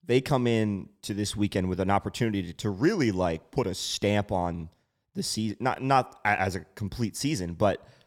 they come in to this weekend with an opportunity to, to really, like, put a stamp on the season. Not not as a complete season, but